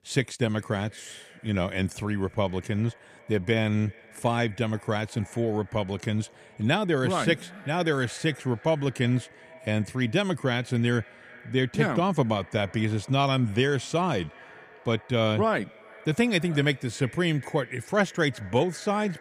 Six Democrats, you know, and three Republicans. There've been five Democrats and four Republicans, and now there are right. six. Now there are six Republicans and three Democrats, and they're they're ticked yeah. off about that because it's not on their side. But uh, right, the thing I think that right. make the Supreme Court it frustrates both sides.